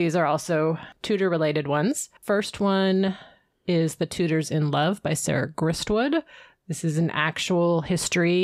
are also Tudor related ones. First one is The Tudors in Love by Sarah Gristwood. This is an actual history,